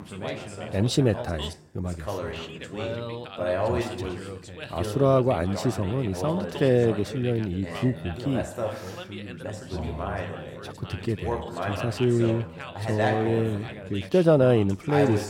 MC 메타의 음악이었습니다. 멋있죠. 아수라하고 안시성은 이 사운드트랙에 실려 있는 이두 곡이 어, 자꾸 듣게 돼요. 저 사실 저의 그 휴대전화에 있는